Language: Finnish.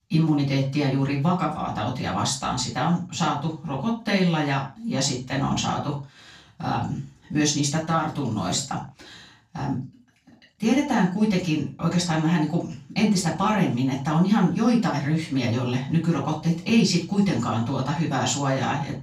immuniteettia juuri vakavaa tautia vastaan. Sitä on saatu rokotteilla ja, ja sitten on saatu äm, myös niistä tartunnoista. Äm, tiedetään kuitenkin oikeastaan vähän niin kuin entistä paremmin että on ihan joitain ryhmiä jolle nykyrokotteet ei sit kuitenkaan tuota hyvää suojaa